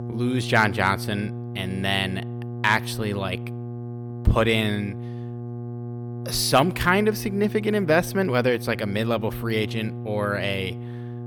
lose John Johnson and then actually like put in some kind of significant investment, whether it's like a mid level free agent or a